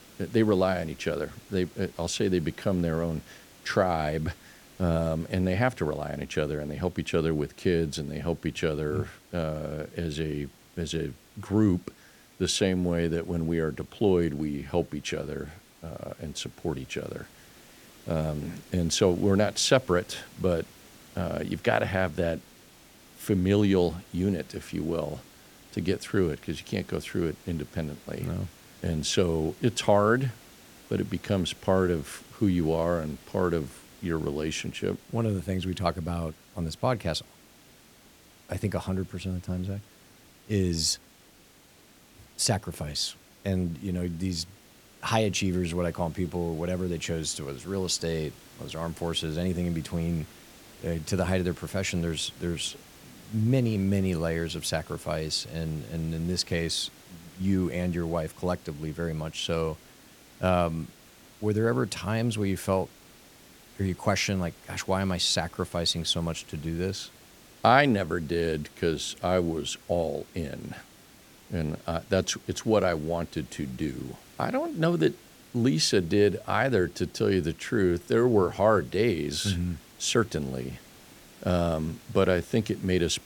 they rely on each other. They, I'll say, they become their own tribe. Um, and they have to rely on each other and they help each other with kids and they help each other yeah. uh, as a as a group the same way that when we are deployed, we help each other uh, and support each other um, and so we 're not separate, but uh, you've got to have that familial unit, if you will to get through it because you can 't go through it independently no. and so it's hard, but it becomes part of who you are and part of. Your relationship. One of the things we talk about on this podcast, I think, hundred percent of the time, Zach, is sacrifice. And you know, these high achievers, what I call people, whatever they chose to was real estate, was armed forces, anything in between, uh, to the height of their profession. There's, there's many, many layers of sacrifice. And, and in this case, you and your wife collectively very much so. Um, were there ever times where you felt are you question like, gosh, why am I sacrificing so much to do this? I never did because I was all in, and uh, that's it's what I wanted to do. I don't know that Lisa did either. To tell you the truth, there were hard days, mm-hmm. certainly, um, but I think it made us